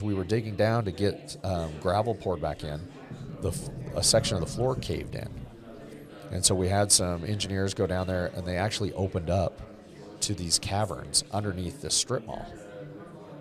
we were digging down to get um, gravel poured back in, the f- a section of the floor caved in. And so we had some engineers go down there, and they actually opened up to these caverns underneath this strip mall.